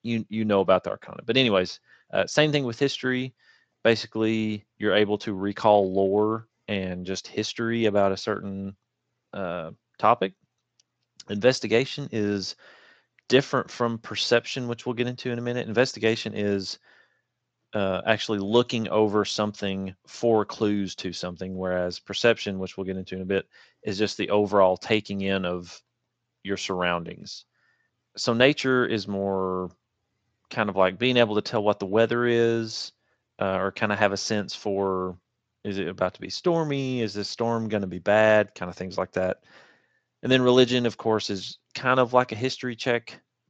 you you know about the arcana. But anyways, uh, same thing with history. Basically, you're able to recall lore and just history about a certain uh, topic. Investigation is different from perception, which we'll get into in a minute. Investigation is uh, actually looking over something for clues to something, whereas perception, which we'll get into in a bit, is just the overall taking in of your surroundings. So, nature is more kind of like being able to tell what the weather is uh, or kind of have a sense for is it about to be stormy? Is this storm going to be bad? Kind of things like that. And then, religion, of course, is kind of like a history check,